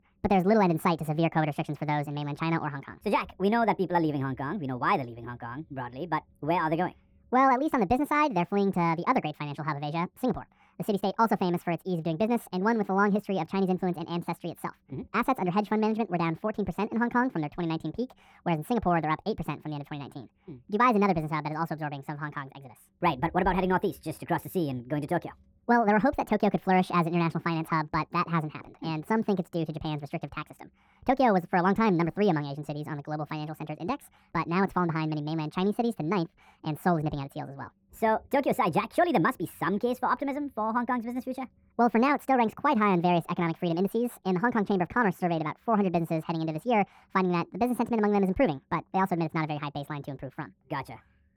But there's little end in sight to severe COVID restrictions for those in mainland China or Hong Kong. So, Jack, we know that people are leaving Hong Kong. We know why they're leaving Hong Kong broadly, but where are they going? Well, at least on the business side, they're fleeing to the other great financial hub of Asia, Singapore. The city state, also famous for its ease of doing business, and one with a long history of Chinese influence and ancestry itself. Mm-hmm. Assets under hedge fund management were down 14% in Hong Kong from their 2019 peak. Whereas in Singapore, they're up 8% from the end of 2019. Hmm. Dubai is another business hub that is also absorbing some of Hong Kong's exodus. Right, but what about heading northeast, just across the sea and going to Tokyo? Well, there were hopes that Tokyo could flourish as an international finance hub, but that hasn't happened. Hmm. And some think it's due to Japan's restrictive tax system. Tokyo was for a long time number three among Asian cities on the Global Financial Centers Index, but now it's fallen behind many mainland Chinese cities to ninth. And Seoul is nipping at its heels as well. So, Tokyo side, Jack, surely there must be some case for optimism for Hong Kong's business future? Well, for now, it still ranks quite high on various economic freedom indices. And the Hong Kong Chamber of Commerce surveyed about 400 businesses heading into this year, finding that the business sentiment among them is improving, but they also admit it's not a very high baseline to improve from. Gotcha.